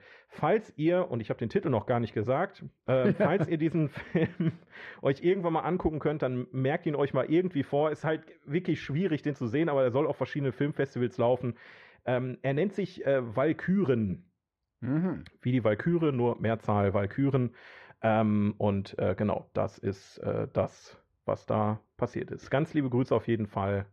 falls ihr, und ich habe den Titel noch gar nicht gesagt, äh, ja. falls ihr diesen Film euch irgendwann mal angucken könnt, dann merkt ihn euch mal irgendwie vor. Ist halt wirklich schwierig, den zu sehen, aber er soll auf verschiedene Filmfestivals laufen. Ähm, er nennt sich äh, Walküren. Mhm. Wie die Walküre, nur Mehrzahl Walküren. Ähm, und äh, genau, das ist äh, das was da passiert ist. Ganz liebe Grüße auf jeden Fall.